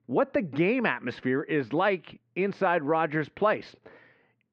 what the game atmosphere is like inside Rogers Place